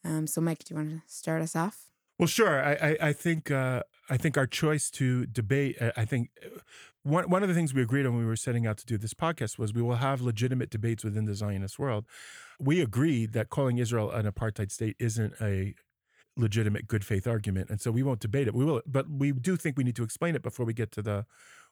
Um, so, Mike, do you want to start us off? Well, sure. I, I, I think. Uh... I think our choice to debate, I think one one of the things we agreed on when we were setting out to do this podcast was we will have legitimate debates within the Zionist world. We agreed that calling Israel an apartheid state isn't a legitimate good faith argument. And so we won't debate it. We will, but we do think we need to explain it before we get to the